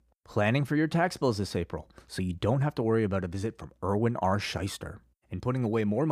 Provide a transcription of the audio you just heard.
Planning for your tax bills this April, so you don't have to worry about a visit from Erwin R. Scheister. And putting away more